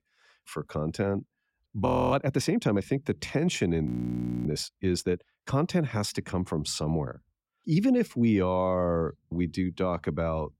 for content. But at the same time, I think the tension in this is that content has to come from somewhere. Even if we are, we do talk about